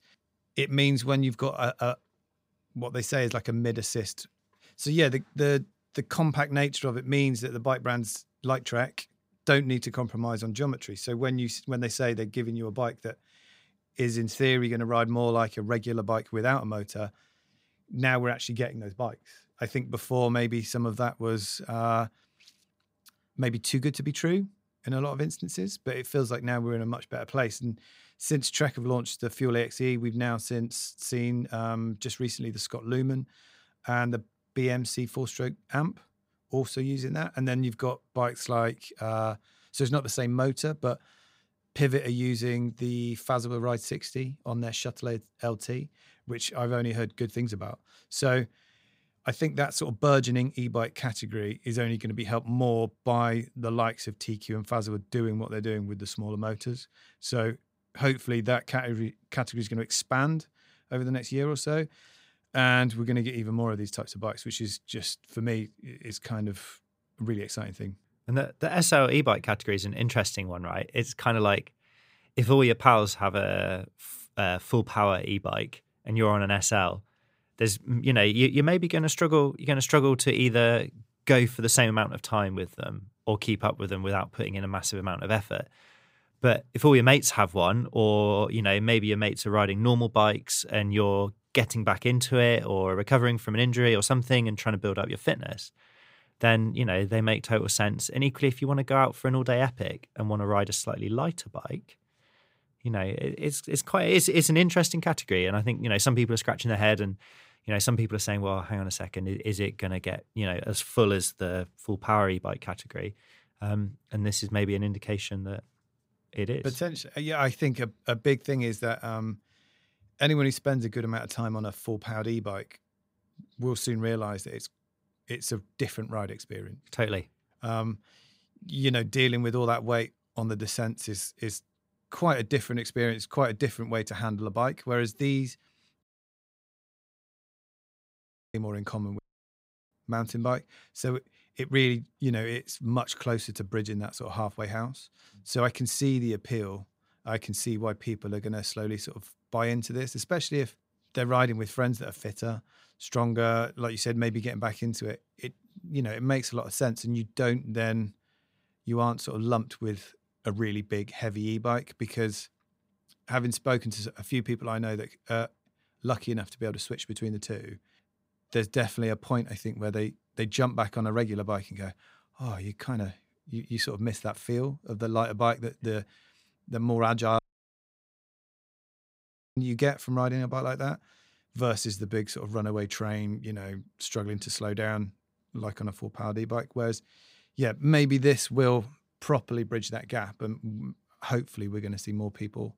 it means when you've got a, a what they say is like a mid assist. So yeah, the, the the compact nature of it means that the bike brands like Trek don't need to compromise on geometry. So when you when they say they're giving you a bike that is in theory going to ride more like a regular bike without a motor, now we're actually getting those bikes. I think before maybe some of that was uh, maybe too good to be true in a lot of instances, but it feels like now we're in a much better place. And since Trek have launched the Fuel Axe, we've now since seen um, just recently the Scott Lumen and the BMC Four Stroke Amp also using that. And then you've got bikes like uh, so it's not the same motor, but Pivot are using the Fazua Ride 60 on their Shuttle LT, which I've only heard good things about. So. I think that sort of burgeoning e bike category is only going to be helped more by the likes of TQ and Fazza doing what they're doing with the smaller motors. So, hopefully, that category is going to expand over the next year or so. And we're going to get even more of these types of bikes, which is just, for me, is kind of a really exciting thing. And the, the SL e bike category is an interesting one, right? It's kind of like if all your pals have a, a full power e bike and you're on an SL. There's, you know, you're you maybe going to struggle. You're going to struggle to either go for the same amount of time with them or keep up with them without putting in a massive amount of effort. But if all your mates have one, or you know, maybe your mates are riding normal bikes and you're getting back into it, or recovering from an injury or something, and trying to build up your fitness, then you know they make total sense. And equally, if you want to go out for an all-day epic and want to ride a slightly lighter bike, you know, it, it's it's quite it's, it's an interesting category. And I think you know some people are scratching their head and. You know, some people are saying, "Well, hang on a second, is it going to get you know as full as the full power e bike category?" Um, and this is maybe an indication that it is potentially. Yeah, I think a, a big thing is that um, anyone who spends a good amount of time on a full powered e bike will soon realise that it's it's a different ride experience. Totally. Um, you know, dealing with all that weight on the descents is is quite a different experience, quite a different way to handle a bike. Whereas these, way more in common with mountain bike. So it really, you know, it's much closer to bridging that sort of halfway house. So I can see the appeal. I can see why people are going to slowly sort of buy into this, especially if they're riding with friends that are fitter, stronger. Like you said, maybe getting back into it, it, you know, it makes a lot of sense. And you don't then, you aren't sort of lumped with a really big, heavy e bike because having spoken to a few people I know that, uh, Lucky enough to be able to switch between the two, there's definitely a point I think where they, they jump back on a regular bike and go, oh, you kind of you, you sort of miss that feel of the lighter bike, the the more agile, feeling you get from riding a bike like that, versus the big sort of runaway train, you know, struggling to slow down like on a full power bike. Whereas, yeah, maybe this will properly bridge that gap, and hopefully, we're going to see more people